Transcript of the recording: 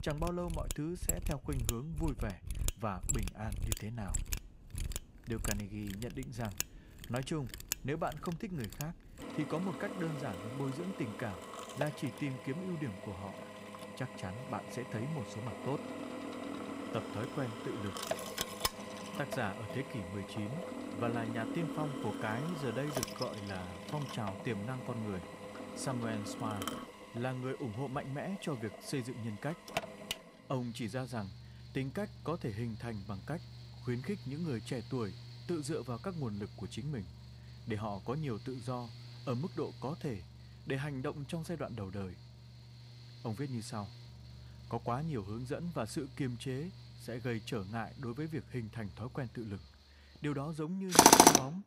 chẳng bao lâu mọi thứ sẽ theo khuynh hướng vui vẻ và bình an như thế nào. Điều Carnegie nhận định rằng, nói chung, nếu bạn không thích người khác, thì có một cách đơn giản để bồi dưỡng tình cảm là chỉ tìm kiếm ưu điểm của họ, chắc chắn bạn sẽ thấy một số mặt tốt. Tập thói quen tự lực. Tác giả ở thế kỷ 19 và là nhà tiên phong của cái giờ đây được gọi là phong trào tiềm năng con người, Samuel Smiles là người ủng hộ mạnh mẽ cho việc xây dựng nhân cách. Ông chỉ ra rằng tính cách có thể hình thành bằng cách khuyến khích những người trẻ tuổi tự dựa vào các nguồn lực của chính mình để họ có nhiều tự do ở mức độ có thể để hành động trong giai đoạn đầu đời ông viết như sau có quá nhiều hướng dẫn và sự kiềm chế sẽ gây trở ngại đối với việc hình thành thói quen tự lực điều đó giống như những bong bóng